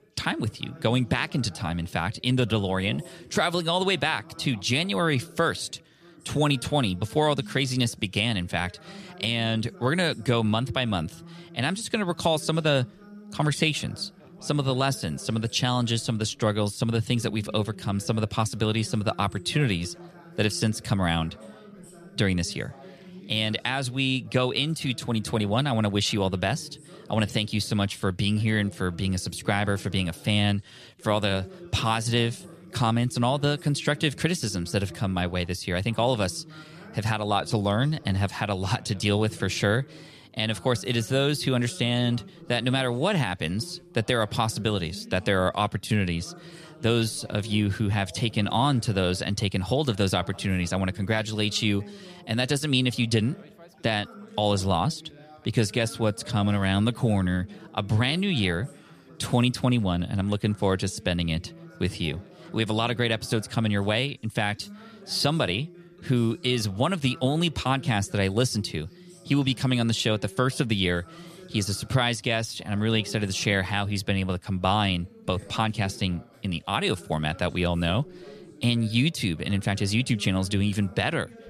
time with you, going back into time, in fact, in the DeLorean, traveling all the way back to January 1st, 2020, before all the craziness began, in fact. And we're going to go month by month. And I'm just going to recall some of the conversations. Some of the lessons, some of the challenges, some of the struggles, some of the things that we've overcome, some of the possibilities, some of the opportunities that have since come around during this year. And as we go into 2021, I want to wish you all the best. I want to thank you so much for being here and for being a subscriber, for being a fan, for all the positive comments and all the constructive criticisms that have come my way this year. I think all of us have had a lot to learn and have had a lot to deal with for sure. And of course, it is those who understand that no matter what happens, that there are possibilities, that there are opportunities. Those of you who have taken on to those and taken hold of those opportunities, I want to congratulate you. And that doesn't mean if you didn't, that all is lost because guess what's coming around the corner? A brand new year, 2021, and I'm looking forward to spending it with you. We have a lot of great episodes coming your way. In fact, somebody who is one of the only podcasts that I listen to? He will be coming on the show at the first of the year. He's a surprise guest, and I'm really excited to share how he's been able to combine both podcasting in the audio format that we all know and YouTube. And in fact, his YouTube channel is doing even better